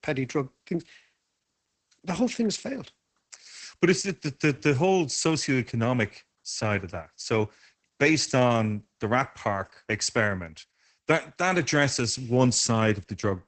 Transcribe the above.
petty drug things. The whole thing has failed. But it's the the, the the whole socioeconomic side of that. So based on the rat park experiment, that, that addresses one side of the drug